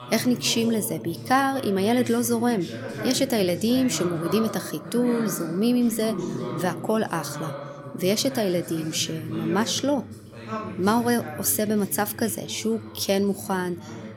איך ניגשים לזה? בעיקר אם הילד לא זורם. יש את הילדים שמורידים את החיתול, זורמים עם זה, והכל אחלה. ויש את הילדים שממש לא. מה ההור עושה במצב כזה? שהוא כן מוכן,